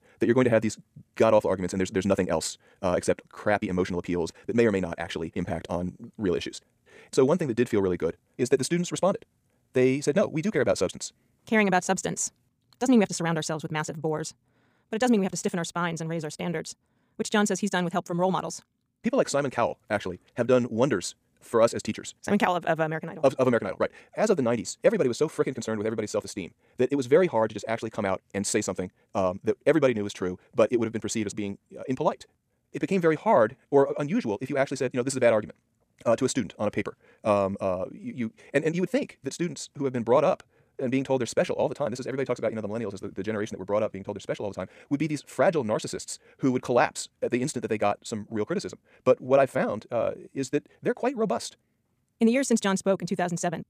That you're going to have these god awful arguments, and there's there's nothing else uh, except. Crappy emotional appeals that may or may not actually impact on real issues. So, one thing that did feel really good is that the students responded. They said, No, we do care about substance. Caring about substance doesn't mean we have to surround ourselves with massive bores, but it does mean we have to stiffen our spines and raise our standards, which John says he's done with help from role models. People like Simon Cowell, actually have done wonders for us as teachers. simon cowell of, of american idol of, of american idol right as of the nineties everybody was so frickin concerned with everybody's self-esteem that it was very hard to just actually come out and say something um, that everybody knew was true but it would have been perceived as being uh, impolite it became very hard or uh, unusual if you actually said you know this is a bad argument uh, to a student on a paper. Um. Uh. You, you. And. And. You would think that students who have been brought up, and being told they're special all the time. This is everybody talks about. You know, the millennials as the the generation that were brought up being told they're special all the time would be these fragile narcissists who would collapse at the instant that they got some real criticism. But what I found uh, is that they're quite robust. In the years since John spoke in 2007.